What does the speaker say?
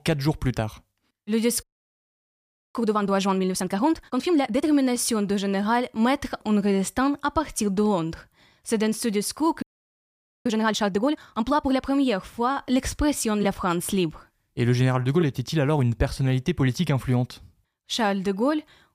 quatre jours plus tard? Le discours du 22 juin 1940 confirme la détermination du général maître mettre un à partir de Londres. C'est dans ce discours que le général Charles de Gaulle emploie pour la première fois l'expression de la France libre. Et le général de Gaulle était-il alors une personnalité politique influente Charles de Gaulle,